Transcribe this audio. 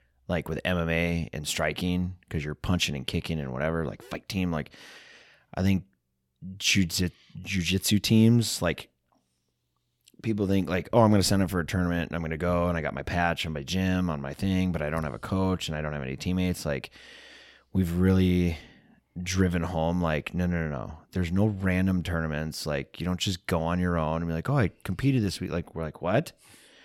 like with mma and striking because you're punching and kicking and whatever like fight team like i think jiu-jitsu teams like people think like oh i'm gonna send up for a tournament and i'm gonna go and i got my patch on my gym on my thing but i don't have a coach and i don't have any teammates like we've really driven home like no no no no there's no random tournaments like you don't just go on your own and be like oh i competed this week like we're like what